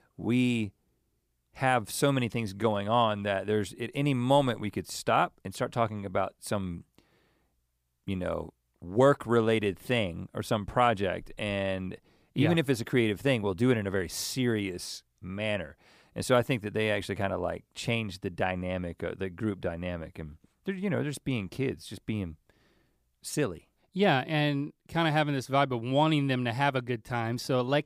we have so many things going on that there's at any moment we could stop and start talking about some you know work related thing or some project and even yeah. if it's a creative thing we'll do it in a very serious manner and so i think that they actually kind of like changed the dynamic of the group dynamic and they you know they're just being kids just being silly yeah and kind of having this vibe of wanting them to have a good time so